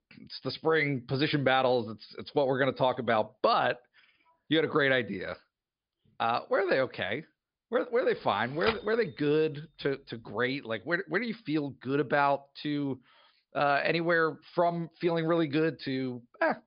it's the spring position battles it's it's what we're gonna talk about but you had a great idea uh where are they okay where, where are they fine where where are they good to to great like where, where do you feel good about to uh anywhere from feeling really good to eh,